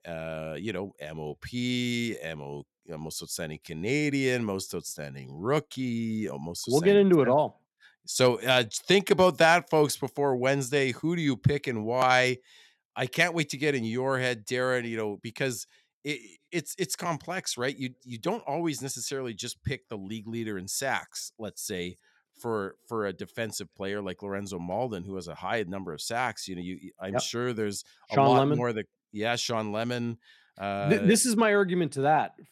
Uh, you know, MOP, MO, you know, most outstanding Canadian, most outstanding rookie, almost. We'll get into Canadian. it all. So uh, think about that, folks, before Wednesday. Who do you pick and why? I can't wait to get in your head, Darren, you know, because. It, it's it's complex, right? You you don't always necessarily just pick the league leader in sacks. Let's say for for a defensive player like Lorenzo Malden, who has a high number of sacks. You know, you, I'm yep. sure there's Sean a lot Lemon. more. the yeah, Sean Lemon. Uh, Th- this is my argument to that